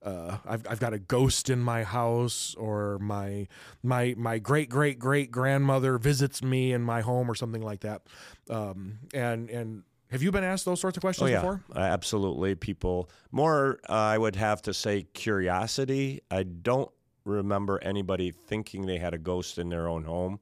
I've, I've got a ghost in my house or my my my great great great grandmother visits me in my home or something like that. Um, and and have you been asked those sorts of questions oh, yeah. before? Uh, absolutely, people. More, uh, I would have to say curiosity. I don't remember anybody thinking they had a ghost in their own home